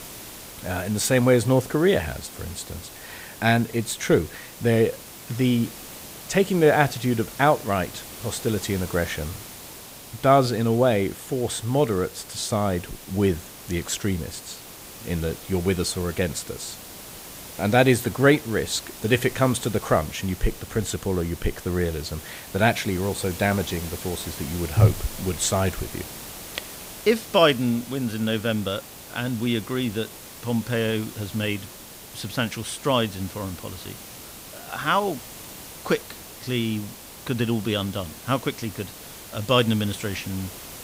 in the same way as North Korea has for instance, and it's true they the taking the attitude of outright hostility and aggression does, in a way, force moderates to side with the extremists in that you're with us or against us. And that is the great risk that if it comes to the crunch and you pick the principle or you pick the realism, that actually you're also damaging the forces that you would hope would side with you. If Biden wins in November, and we agree that Pompeo has made substantial strides in foreign policy, how quickly could it all be undone? How quickly could a Biden administration